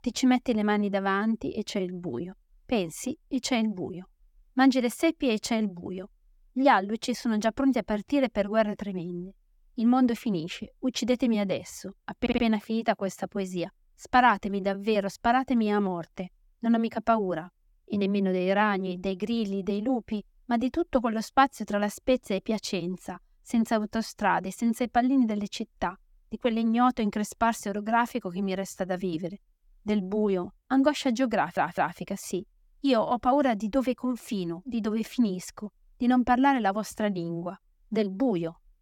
Ti ci metti le mani davanti e c'è il buio. Pensi e c'è il buio. Mangi le seppie e c'è il buio. Gli alluci sono già pronti a partire per guerre tremende. Il mondo finisce. Uccidetemi adesso, appena finita questa poesia. Sparatemi davvero, sparatemi a morte. Non ho mica paura. E nemmeno dei ragni, dei grilli, dei lupi, ma di tutto quello spazio tra la Spezia e Piacenza. Senza autostrade, senza i pallini delle città. Di quell'ignoto incresparsi orografico che mi resta da vivere, del buio, angoscia geografica, sì. Io ho paura di dove confino, di dove finisco, di non parlare la vostra lingua, del buio,